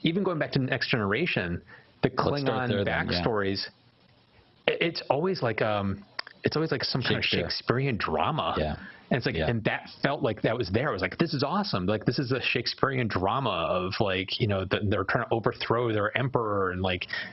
even going back to the next generation the klingon backstories yeah. it, it's always like um it's always like some kind of Shakespearean drama, yeah. and it's like, yeah. and that felt like that was there. It was like, this is awesome! Like, this is a Shakespearean drama of like, you know, the, they're trying to overthrow their emperor, and like,